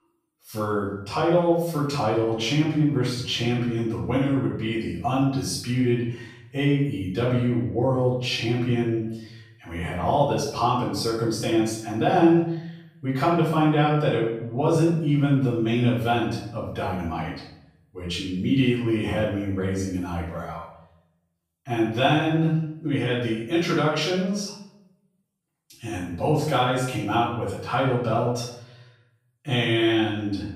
for title for title, champion versus champion. The winner would be the undisputed. AEW World Champion, and we had all this pomp and circumstance. And then we come to find out that it wasn't even the main event of Dynamite, which immediately had me raising an eyebrow. And then we had the introductions, and both guys came out with a title belt. And